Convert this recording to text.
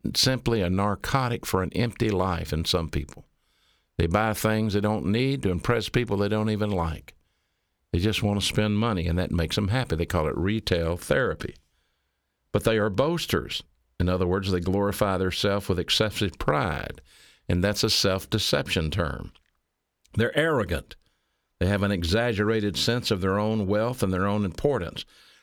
simply a narcotic for an empty life in some people. They buy things they don't need to impress people they don't even like. They just want to spend money, and that makes them happy. They call it retail therapy. But they are boasters. In other words, they glorify their self with excessive pride, and that's a self-deception term. They're arrogant. They have an exaggerated sense of their own wealth and their own importance.